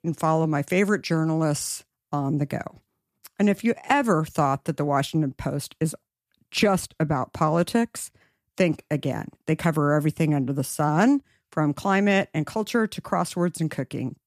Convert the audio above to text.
and follow my favorite journalists on the go. And if you ever thought that the Washington Post is just about politics, think again. They cover everything under the sun. From climate and culture to crosswords and cooking,